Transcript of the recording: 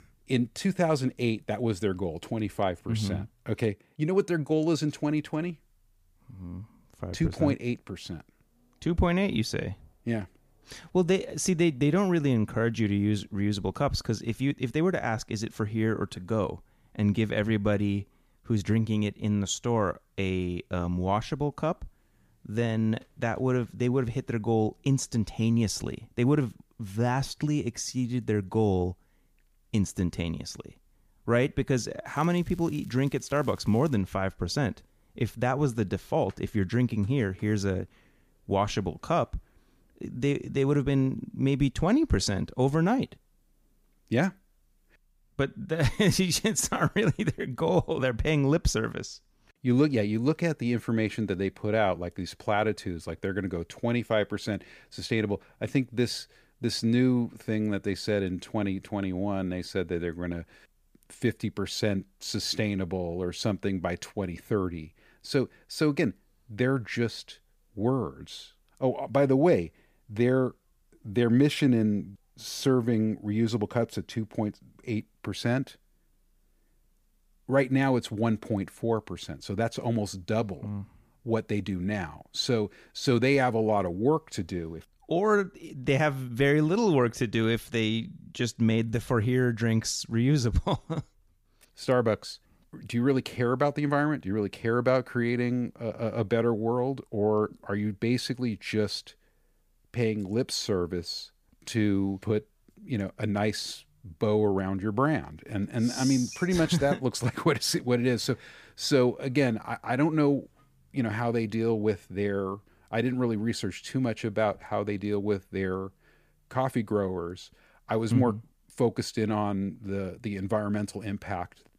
In 2008 that was their goal, 25%. Mm-hmm okay you know what their goal is in 2020 2.8% 28 you say yeah well they see they, they don't really encourage you to use reusable cups because if you if they were to ask is it for here or to go and give everybody who's drinking it in the store a um, washable cup then that would have they would have hit their goal instantaneously they would have vastly exceeded their goal instantaneously Right, because how many people eat drink at Starbucks more than five percent? If that was the default, if you're drinking here, here's a washable cup. They, they would have been maybe twenty percent overnight. Yeah, but the, it's not really their goal. They're paying lip service. You look, yeah, you look at the information that they put out, like these platitudes, like they're going to go twenty five percent sustainable. I think this this new thing that they said in twenty twenty one, they said that they're going to fifty percent sustainable or something by twenty thirty. So so again, they're just words. Oh by the way, their their mission in serving reusable cuts at two point eight percent. Right now it's one point four percent. So that's almost double mm. what they do now. So so they have a lot of work to do if or they have very little work to do if they just made the for here drinks reusable starbucks do you really care about the environment do you really care about creating a, a better world or are you basically just paying lip service to put you know a nice bow around your brand and and i mean pretty much that looks like what it is so so again i i don't know you know how they deal with their i didn't really research too much about how they deal with their coffee growers I was mm-hmm. more focused in on the, the environmental impact